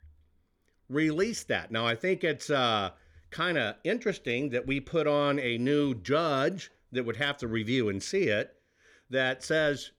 released that. Now, I think it's uh, kind of interesting that we put on a new judge that would have to review and see it that says